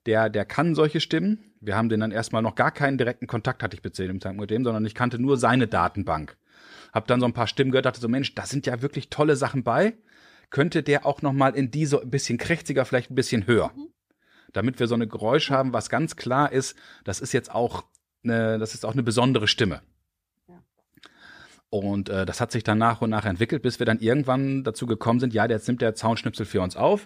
der, der, kann solche Stimmen. Wir haben den dann erstmal noch gar keinen direkten Kontakt hatte ich mit dem, sondern ich kannte nur seine Datenbank. Hab dann so ein paar Stimmen gehört, dachte so Mensch, da sind ja wirklich tolle Sachen bei. Könnte der auch noch mal in die so ein bisschen krächziger, vielleicht ein bisschen höher, mhm. damit wir so ein Geräusch haben, was ganz klar ist. Das ist jetzt auch eine, das ist auch eine besondere Stimme. Ja. Und äh, das hat sich dann nach und nach entwickelt, bis wir dann irgendwann dazu gekommen sind. Ja, jetzt nimmt der Zaunschnipsel für uns auf.